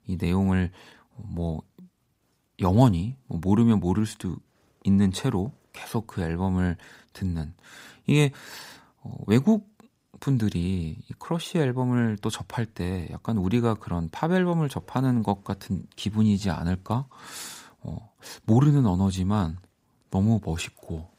이 내용을 뭐 영원히 모르면 모를 수도 있는 채로 계속 그 앨범을 듣는. 이게 외국 분들이 이 크러쉬 앨범을 또 접할 때 약간 우리가 그런 팝 앨범을 접하는 것 같은 기분이지 않을까? 어, 모르는 언어지만 너무 멋있고,